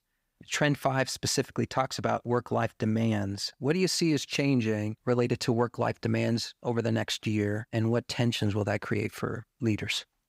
Trend five specifically talks about work life demands. What do you see as changing related to work life demands over the next year? And what tensions will that create for leaders?